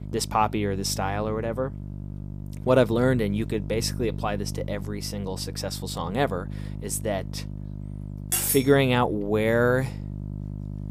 this poppy or this style or whatever what i've learned and you could basically apply this to every single successful song ever is that figuring out where